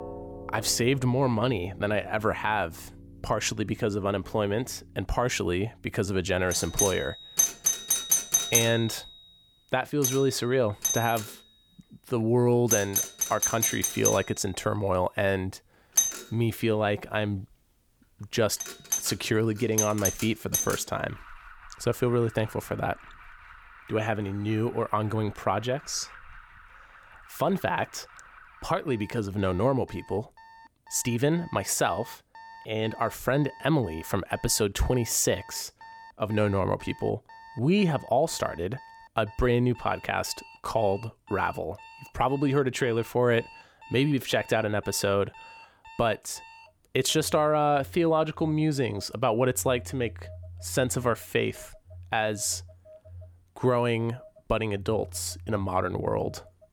I've saved more money than I ever have, partially because of unemployment and partially because of a generous employer and that feels really surreal to have the world and our country feel like it's in turmoil and me feel like I'm just securely getting on my feet for the first time so i feel really thankful for that do i have any new or ongoing projects fun fact partly because of no normal people steven myself and our friend emily from episode 26 of no normal people we have all started a brand new podcast called Ravel. You've probably heard a trailer for it. Maybe you've checked out an episode, but it's just our uh, theological musings about what it's like to make sense of our faith as growing, budding adults in a modern world